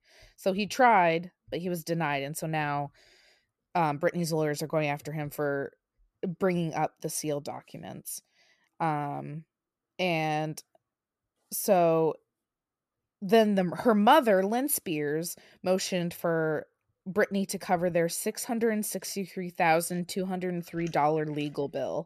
So he tried. But he was denied. And so now, um, Brittany's lawyers are going after him for bringing up the sealed documents. Um, and so then the her mother, Lynn Spears, motioned for Brittany to cover their $663,203 legal bill.